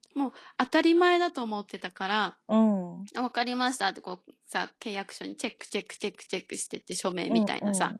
もう当たり前だと思ってたから「分、うん、かりました」ってこうさ契約書にチェックチェックチェックチェックしてって署名みたいなさ、うん